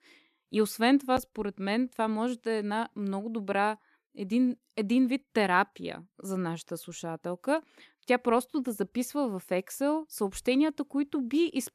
И освен това, според мен това може да е една много добра, един, един вид терапия за нашата слушателка. Тя просто да записва в Excel съобщенията, които би